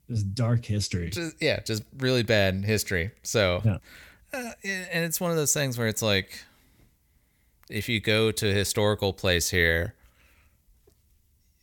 just dark history. Just, yeah. Just really bad history. So. Yeah. Uh, and it's one of those things where it's like. If you go to a historical place here,